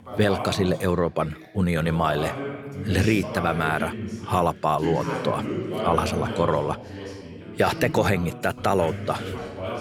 velkasille Euroopan unionimaille riittävä määrä halpaa luottoa alhaisella korolla ja tekohengittää taloutta